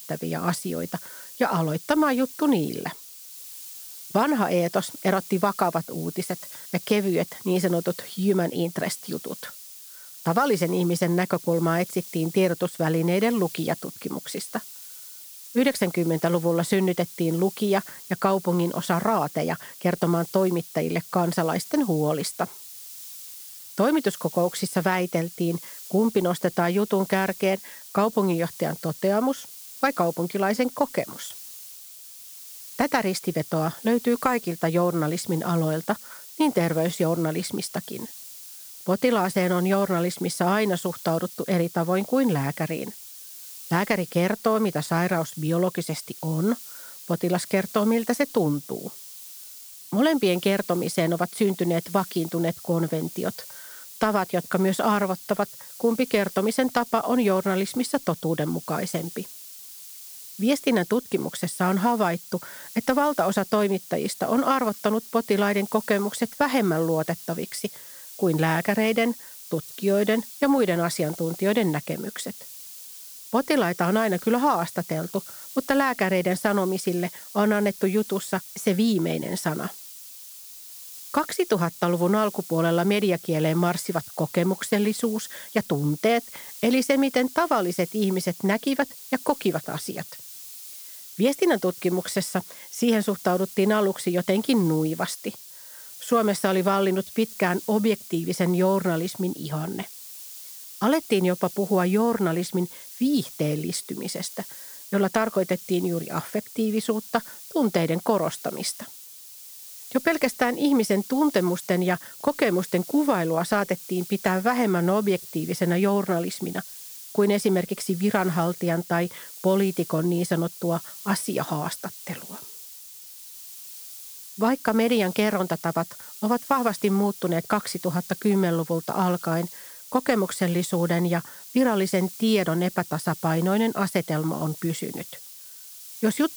asioita ja aloittamaan juttu niille. Vanha Eetos erotti vakavat uutiset ja kevyet niin sanotut human interest jutut. Tavallisen ihmisen näkökulmaa etsittiin tiedotusvälineiden lukijatutkimuksista. 90-luvulla synnytettiin lukija ja kaupungin osa raateja kertomaan toimittajille kansalaisten huolista. Toimituskokouksissa väiteltiin, kumpi nostetaan jutun kärkeen, kaupunginjohtajan toteamus vai kaupunkilaisen kokemus. Tätä ristivetoa löytyy kaikilta journalismin aloilta, niin terveysjournalismistakin. Potilaaseen on journalismissa aina suhtauduttu eri tavoin kuin lääkäriin. Lääkäri kertoo, mitä sairaus biologisesti on, potilas kertoo, miltä se tuntuu. Molempien kertomiseen ovat syntyneet vakiintuneet konventiot, tavat, jotka myös arvottavat, kumpi kertomisen tapa on journalismissa totuudenmukaisempi. Viestinnän tutkimuksessa on havaittu, että valtaosa toimittajista on arvottanut potilaiden kokemukset vähemmän luotettaviksi kuin lääkäreiden, tutkijoiden ja muiden asiantuntijoiden näkemykset. Potilaita on aina kyllä haastateltu, mutta lääkäreiden sanomisille on annettu jutussa se viimeinen sana. 2000-luvun alkupuolella mediakieleen marssivat kokemuksellisuus ja tunteet, eli se miten tavalliset ihmiset näkivät ja kokivat asiat. Viestinnän tutkimuksessa siihen suhtauduttiin aluksi jotenkin nuivasti. Suomessa oli vallinnut pitkään objektiivisen journalismin ihanne. Alettiin jopa puhua journalismin viihteellistymisestä, jolla tarkoitettiin juuri affektiivisuutta, tunteiden korostamista. Jo pelkästään ihmisen tuntemusten ja kokemusten kuvailua saatettiin pitää vähemmän objektiivisena journalismina – kuin esimerkiksi viranhaltijan tai poliitikon niin sanottua asiahaastattelua. Vaikka median kerrontatavat ovat vahvasti muuttuneet 2010-luvulta alkaen, kokemuksellisuuden ja virallisen tiedon epätasapainoinen asetelma on pysynyt. Jos